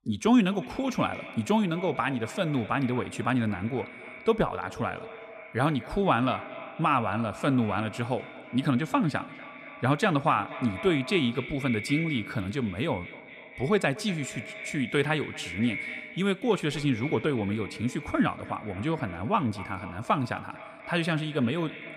你终于能够哭出来了，你终于能够把你的愤怒、把你的委屈、把你的难过都表达出来了。然后你哭完了、骂完了、愤怒完了之后，你可能就放下了。然后这样的话，你对于这一个部分的经历，可能就没有不会再继续去去对他有执念，因为过去的事情，如果对我们有情绪困扰的话，我们就很难忘记他，很难放下他，他就像是一个没有。